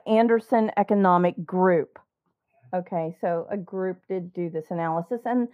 Anderson Economic Group. Okay, so a group did do this analysis and